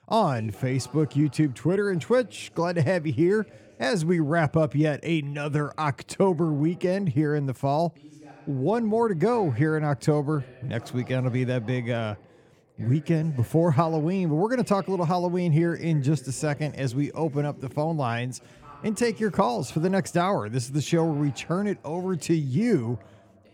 on Facebook, YouTube, Twitter, and Twitch. Glad to have you here as we wrap up yet another October weekend here in the fall. One more to go here in October. Next weekend will be that big uh, weekend before Halloween. But we're gonna talk a little Halloween here in just a second as we open up the phone lines and take your calls for the next hour. This is the show where we turn it over to you,